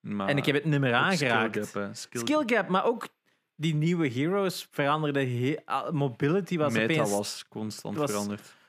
Maar en ik heb het nummer aangeraakt. Skillgap, skill skill maar ook die nieuwe heroes veranderden. He- Mobility was. Meta was constant was veranderd.